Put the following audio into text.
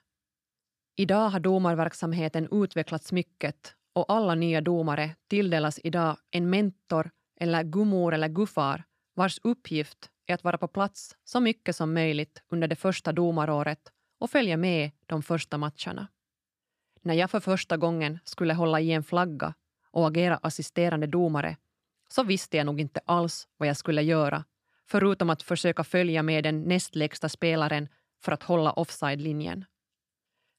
Idag har domarverksamheten utvecklats mycket och alla nya domare tilldelas idag en mentor eller gummor eller gufar vars uppgift är att vara på plats så mycket som möjligt under det första domaråret och följa med de första matcherna. När jag för första gången skulle hålla i en flagga och agera assisterande domare så visste jag nog inte alls vad jag skulle göra förutom att försöka följa med den nästlägsta spelaren för att hålla offside-linjen.